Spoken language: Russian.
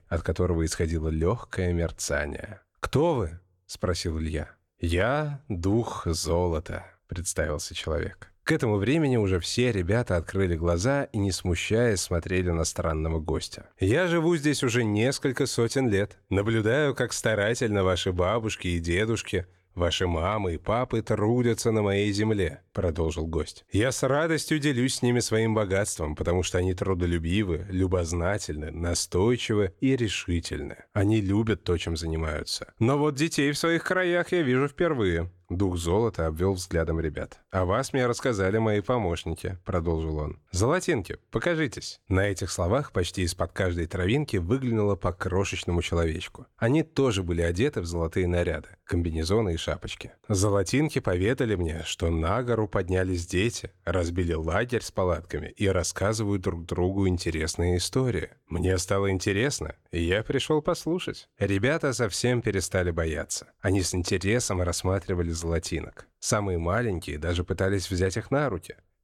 от которого исходило легкое мерцание. Кто вы? спросил Илья. Я дух золота, представился человек. К этому времени уже все ребята открыли глаза и не смущаясь смотрели на странного гостя. Я живу здесь уже несколько сотен лет. Наблюдаю, как старательно ваши бабушки и дедушки, ваши мамы и папы трудятся на моей земле, продолжил гость. Я с радостью делюсь с ними своим богатством, потому что они трудолюбивы, любознательны, настойчивы и решительны. Они любят то, чем занимаются. Но вот детей в своих краях я вижу впервые. Дух золота обвел взглядом ребят. «О вас мне рассказали мои помощники», — продолжил он. «Золотинки, покажитесь». На этих словах почти из-под каждой травинки выглянуло по крошечному человечку. Они тоже были одеты в золотые наряды, комбинезоны и шапочки. «Золотинки поведали мне, что на гору поднялись дети, разбили лагерь с палатками и рассказывают друг другу интересные истории. Мне стало интересно, и я пришел послушать». Ребята совсем перестали бояться. Они с интересом рассматривали золотинок. Самые маленькие даже пытались взять их на руки.